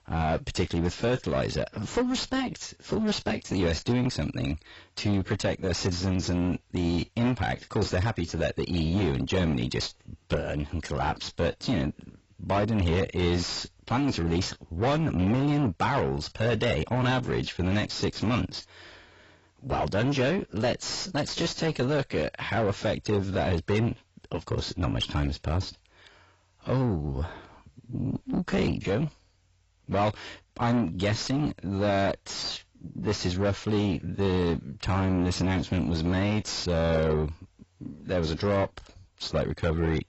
particularly with fertilizer. full respect. full respect to the us doing something to protect their citizens and the impact. of course, they're happy to let the eu and germany just burn and collapse. but, you know, biden here is planning to release 1 million barrels per day on average for the next six months. Well done, Joe. Let's let's just take a look at how effective that has been. Of course, not much time has passed. Oh, okay, Joe. Well, I'm guessing that this is roughly the time this announcement was made. So there was a drop, slight recovery,